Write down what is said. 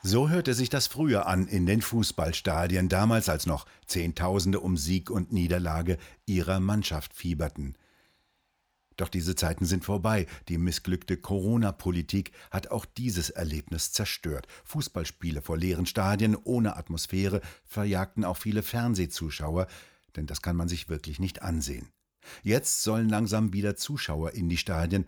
So hörte sich das früher an in den Fußballstadien damals, als noch Zehntausende um Sieg und Niederlage ihrer Mannschaft fieberten. Doch diese Zeiten sind vorbei, die missglückte Corona-Politik hat auch dieses Erlebnis zerstört. Fußballspiele vor leeren Stadien ohne Atmosphäre verjagten auch viele Fernsehzuschauer, denn das kann man sich wirklich nicht ansehen. Jetzt sollen langsam wieder Zuschauer in die Stadien